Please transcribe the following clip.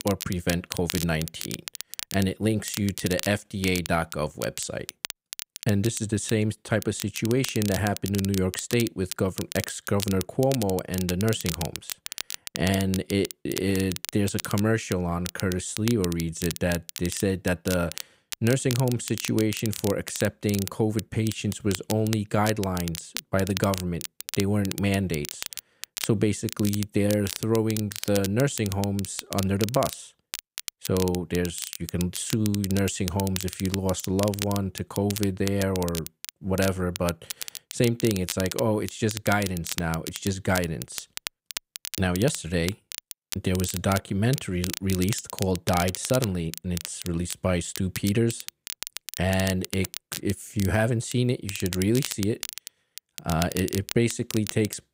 or prevent COVID 19? And it links you to the FDA.gov website. And this is the same type of situation that happened in New York State with ex-Governor Cuomo and the nursing homes. And it, it, there's a commercial on Curtis Leo reads it that they said that the nursing home situation for accepting COVID patients was only guidelines by the government. They weren't mandates. So basically they're throwing the nursing homes under the bus. So, there's, you can sue nursing homes if you lost a loved one to COVID there or whatever. But same thing, it's like, oh, it's just guidance now. It's just guidance. Now, yesterday, there was a documentary released called Died Suddenly, and it's released by Stu Peters. And it, if you haven't seen it, you should really see it. Uh, it, it basically takes